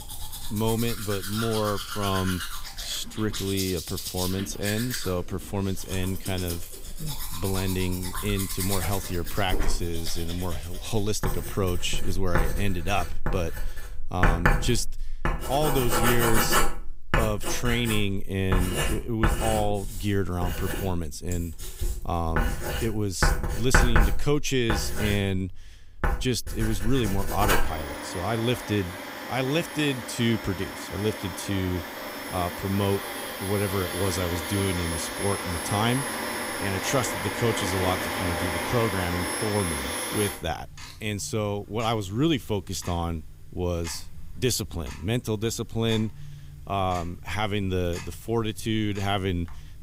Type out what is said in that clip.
moment but more from strictly a performance end so performance end kind of mm-hmm. blending into more healthier practices and a more holistic approach is where i ended up but um just all those years of training and it, it was all geared around performance and um it was listening to coaches and just it was really more autopilot so i lifted i lifted to produce i lifted to uh, promote whatever it was i was doing in the sport in the time and i trusted the coaches a lot to kind of do the programming for me with that and so what i was really focused on was discipline mental discipline um, having the, the fortitude having